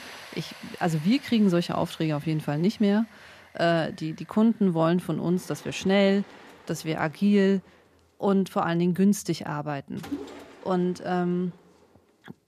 Ich, also wir kriegen solche Aufträge auf jeden Fall nicht mehr. Äh, die, die Kunden wollen von uns, dass wir schnell, dass wir agil und vor allen Dingen günstig arbeiten und ähm,